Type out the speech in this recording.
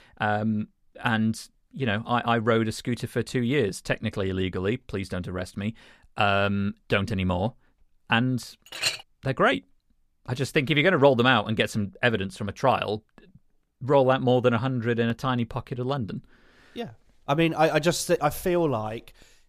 and you know, I, I rode a scooter for two years, technically illegally, please don't arrest me um don't anymore and they're great i just think if you're going to roll them out and get some evidence from a trial roll out more than a hundred in a tiny pocket of london yeah i mean I, I just i feel like